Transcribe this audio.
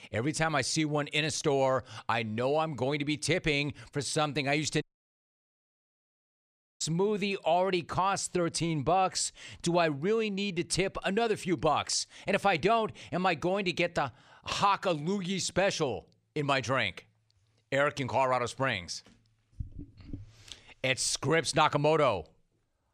Every time I see one in a store, I know I'm going to be tipping for something I used to smoothie already costs 13 bucks. Do I really need to tip another few bucks? And if I don't, am I going to get the haka special? In my drink, Eric in Colorado Springs. At Scripps Nakamoto,